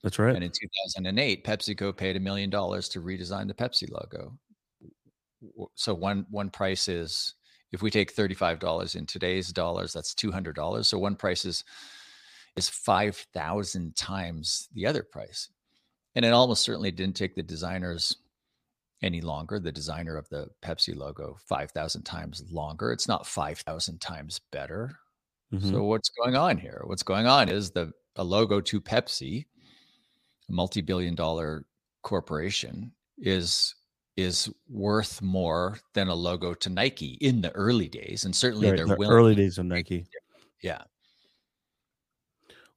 That's right. And in 2008, PepsiCo paid a million dollars to redesign the Pepsi logo. So one one price is if we take thirty five dollars in today's dollars, that's two hundred dollars. So one price is is five thousand times the other price, and it almost certainly didn't take the designers any longer. The designer of the Pepsi logo five thousand times longer. It's not five thousand times better. Mm-hmm. So what's going on here? What's going on is the a logo to Pepsi, a multi billion dollar corporation is. Is worth more than a logo to Nike in the early days. And certainly right, they're the willing early days of to make- Nike. Yeah. yeah.